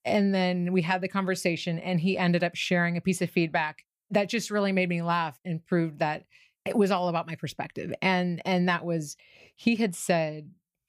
and then we had the conversation and he ended up sharing a piece of feedback that just really made me laugh and proved that it was all about my perspective, and and that was, he had said,